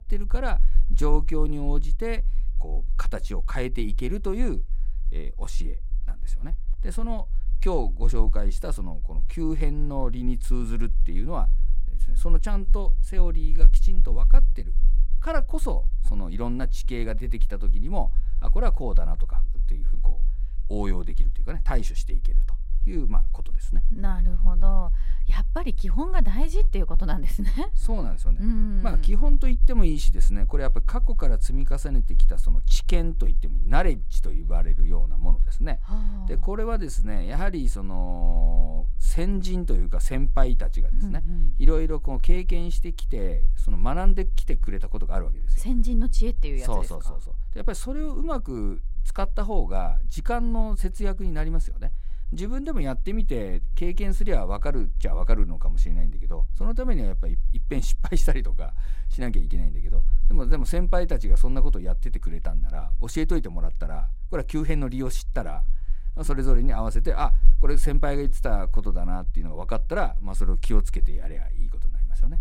てるから状況に応じてこう形を変えていけるという、えー、教えなんですよね。でその今日ご紹介したそのこののの理に通ずるっていうのはそのちゃんとセオリーがきちんと分かってるからこそ,そのいろんな地形が出てきた時にもあこれはこうだなとかっていうふうにこう応用できるというか、ね、対処していけると。いう、まあ、ことですね。なるほど。やっぱり基本が大事っていうことなんですね。そうなんですよね。まあ、基本と言ってもいいしですね。これ、やっぱり過去から積み重ねてきた、その知見と言ってもいいナレッジと言われるようなものですね、はあ。で、これはですね、やはりその先人というか、先輩たちがですね、うんうん。いろいろこう経験してきて、その学んできてくれたことがあるわけですよ。よ先人の知恵っていうやつですか。そう,そうそうそう。で、やっぱりそれをうまく。使った方が時間の節約になりますよね。自分でもやってみて経験すりゃ分かるっちゃわかるのかもしれないんだけど、そのためにはやっぱり一遍失敗したりとかしなきゃいけないんだけど、でも、でも先輩たちがそんなことをやっててくれたんなら、教えといてもらったら、これは急変の理由を知ったら、それぞれに合わせて、あ、これ先輩が言ってたことだなっていうのが分かったら、まあそれを気をつけてやればいいことになりますよね